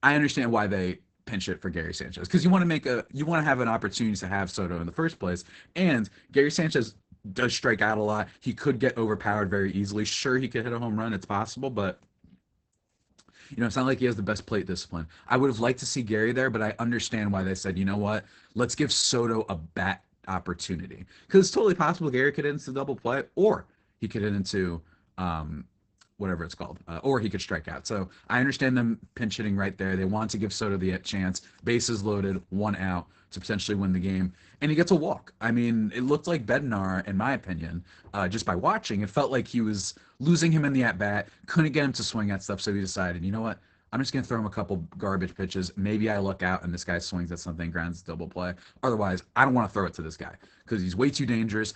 I understand why they pinch it for Gary Sanchez. Because you want to make a you want to have an opportunity to have Soto in the first place. And Gary Sanchez does strike out a lot. He could get overpowered very easily. Sure he could hit a home run. It's possible, but you know, it's not like he has the best plate discipline. I would have liked to see Gary there, but I understand why they said, you know what? Let's give Soto a bat opportunity. Cause it's totally possible Gary could hit into the double play or he could hit into um whatever it's called uh, or he could strike out so i understand them pinch hitting right there they want to give soto the chance bases loaded one out to potentially win the game and he gets a walk i mean it looked like bednar in my opinion uh, just by watching it felt like he was losing him in the at-bat couldn't get him to swing at stuff so he decided you know what i'm just going to throw him a couple garbage pitches maybe i look out and this guy swings at something grounds double play otherwise i don't want to throw it to this guy because he's way too dangerous